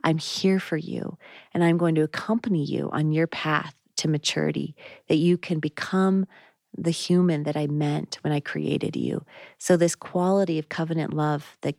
I'm here for you. And I'm going to accompany you on your path to maturity, that you can become the human that I meant when I created you. So, this quality of covenant love that